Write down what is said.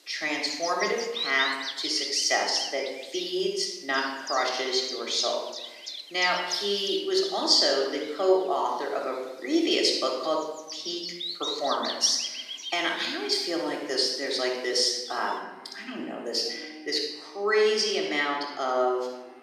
transformative path. To success that feeds, not crushes your soul. Now he was also the co-author of a previous book called Peak Performance, and I always feel like this. There's like this. Um, I don't know this. This crazy amount of